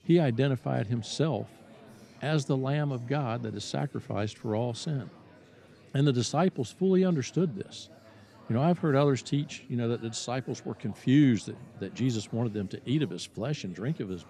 He identified himself as the lamb of god that is sacrificed for all sin and the disciples fully understood this you know i've heard others teach you know that the disciples were confused that, that jesus wanted them to eat of his flesh and drink of his